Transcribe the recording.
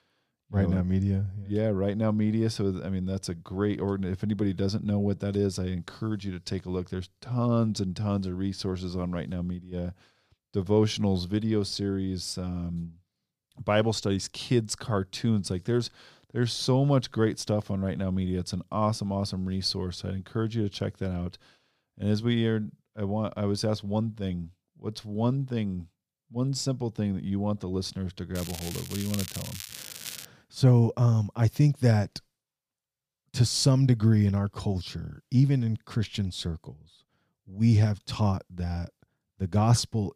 Right you know, Now Media. Yeah, Right Now Media. So, I mean, that's a great. Ordinate. if anybody doesn't know what that is, I encourage you to take a look. There's tons and tons of resources on Right Now Media. Devotionals, video series, um, Bible studies, kids' cartoons—like there's, there's so much great stuff on Right Now Media. It's an awesome, awesome resource. I'd encourage you to check that out. And as we, are, I want, I was asked one thing: What's one thing, one simple thing that you want the listeners to grab a hold of? What do you want to tell them? So um, I think that, to some degree, in our culture, even in Christian circles, we have taught that. The gospel